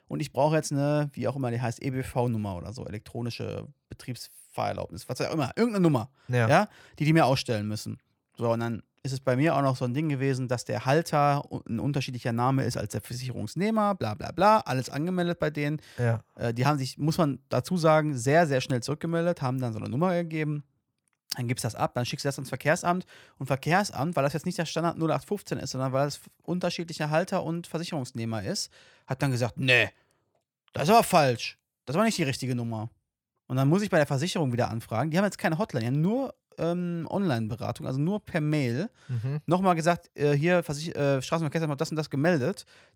und ich brauche jetzt eine, wie auch immer, die heißt EBV-Nummer oder so elektronische Betriebsfahrerlaubnis, was auch immer, irgendeine Nummer, ja, ja die die mir ausstellen müssen. So und dann. Ist es bei mir auch noch so ein Ding gewesen, dass der Halter ein unterschiedlicher Name ist als der Versicherungsnehmer? Bla bla bla. Alles angemeldet bei denen. Ja. Äh, die haben sich, muss man dazu sagen, sehr, sehr schnell zurückgemeldet, haben dann so eine Nummer gegeben. Dann gibst du das ab, dann schickst du das ans Verkehrsamt. Und Verkehrsamt, weil das jetzt nicht der Standard 0815 ist, sondern weil es unterschiedlicher Halter und Versicherungsnehmer ist, hat dann gesagt: Nee, das war falsch. Das war nicht die richtige Nummer. Und dann muss ich bei der Versicherung wieder anfragen. Die haben jetzt keine Hotline, ja, nur. Online-Beratung, also nur per Mail, mhm. nochmal gesagt, hier Straßenverkehrsamt das und das gemeldet,